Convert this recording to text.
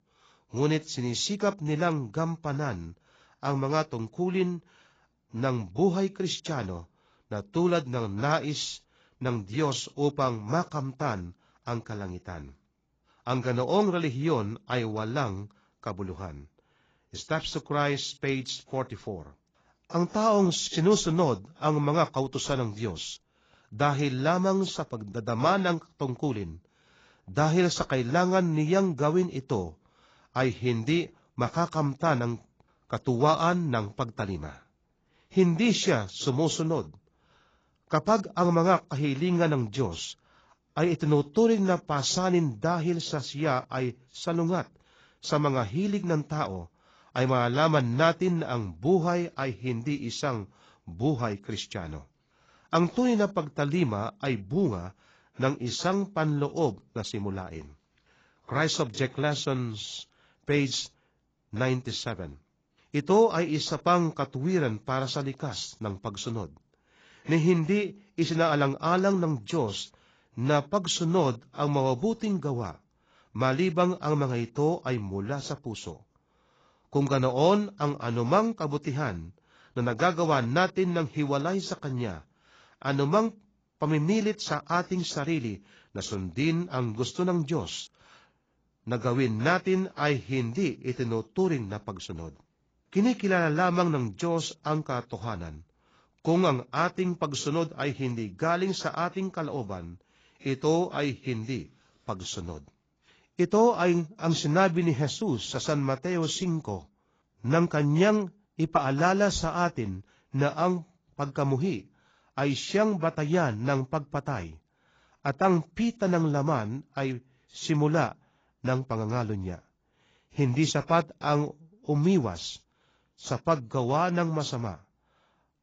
ngunit sinisikap nilang gampanan ang mga tungkulin ng buhay kristyano na tulad ng nais ng Diyos upang makamtan ang kalangitan. Ang ganoong relihiyon ay walang kabuluhan. Steps to Christ, page 44 ang taong sinusunod ang mga kautusan ng Diyos dahil lamang sa pagdadama ng tungkulin, dahil sa kailangan niyang gawin ito, ay hindi makakamta ng katuwaan ng pagtalima. Hindi siya sumusunod. Kapag ang mga kahilingan ng Diyos ay itinuturing na pasanin dahil sa siya ay salungat sa mga hilig ng tao, ay malaman natin na ang buhay ay hindi isang buhay kristyano. Ang tunay na pagtalima ay bunga ng isang panloob na simulain. Christ Object Lessons, page 97 Ito ay isa pang katuwiran para sa likas ng pagsunod, ni hindi isinaalang-alang ng Diyos na pagsunod ang mawabuting gawa, malibang ang mga ito ay mula sa puso kung ganoon ang anumang kabutihan na nagagawa natin ng hiwalay sa Kanya, anumang pamimilit sa ating sarili na sundin ang gusto ng Diyos, nagawin natin ay hindi itinuturing na pagsunod. Kinikilala lamang ng Diyos ang katuhanan. Kung ang ating pagsunod ay hindi galing sa ating kalaoban, ito ay hindi pagsunod. Ito ay ang sinabi ni Jesus sa San Mateo 5 nang Kanyang ipaalala sa atin na ang pagkamuhi ay siyang batayan ng pagpatay at ang pita ng laman ay simula ng pangangalo niya. Hindi sapat ang umiwas sa paggawa ng masama.